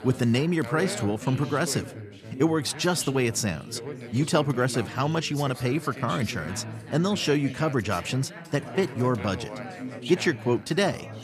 with the Name Your Price tool from Progressive. It works just the way it sounds. You tell Progressive how much you want to pay for car insurance, and they'll show you coverage options that fit your budget. Get your quote today